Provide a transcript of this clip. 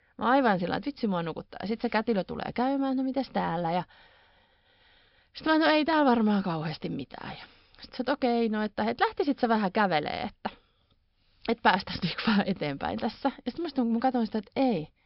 Mä oon aivan sillä tavalla, että vitsi mua nukuttaa. Sitten se kätilö tulee käymään, no miten täällä? Ja... Sitten mä ajattelin, no ei täällä varmaan kauheasti mitään. Ja... Sitten sä okei, okay, no, että lähti sitten sä vähän kävelee, että että päästä nyt niinku vaan eteenpäin tässä. Ja sitten kun mä katsoin sitä,